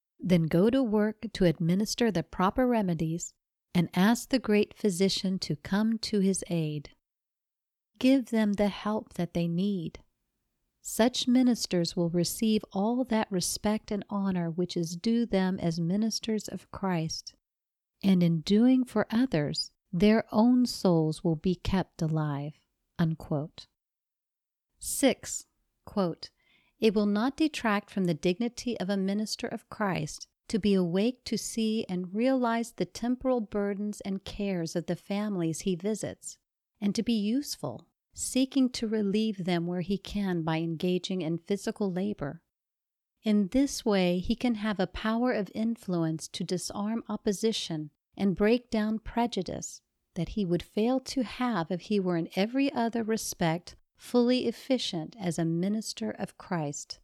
Then go to work to administer the proper remedies and ask the great physician to come to his aid. Give them the help that they need. Such ministers will receive all that respect and honor which is due them as ministers of Christ. And in doing for others, their own souls will be kept alive. Unquote. 6. Quote, it will not detract from the dignity of a minister of Christ to be awake to see and realize the temporal burdens and cares of the families he visits, and to be useful, seeking to relieve them where he can by engaging in physical labor. In this way, he can have a power of influence to disarm opposition and break down prejudice that he would fail to have if he were in every other respect fully efficient as a minister of Christ.